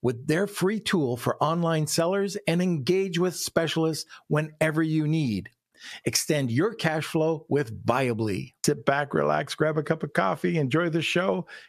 with their free tool for online sellers and engage with specialists whenever you need. Extend your cash flow with Biably. Sit back, relax, grab a cup of coffee, enjoy the show.